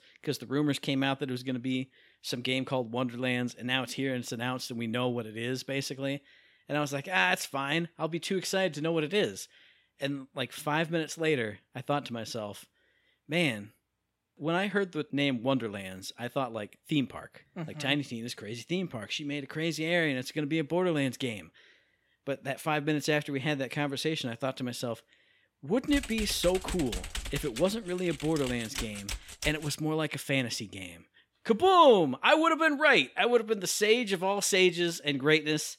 the rumors came out that it was going to be some game called Wonderlands and now it's here and it's announced and we know what it is, basically. And I was like, ah, it's fine. I'll be too excited to know what it is. And like five minutes later, I thought to myself, man. When I heard the name Wonderlands, I thought like theme park. Mm-hmm. Like Tiny Tina's crazy theme park. She made a crazy area and it's going to be a Borderlands game. But that five minutes after we had that conversation, I thought to myself, wouldn't it be so cool if it wasn't really a Borderlands game and it was more like a fantasy game? Kaboom! I would have been right. I would have been the sage of all sages and greatness